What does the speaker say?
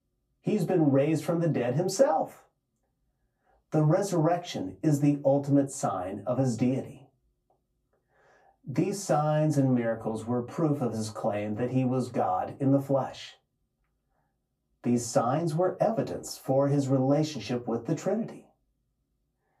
He's been raised from the dead Himself. The resurrection is the ultimate sign of His deity. These signs and miracles were proof of his claim that he was God in the flesh. These signs were evidence for his relationship with the Trinity.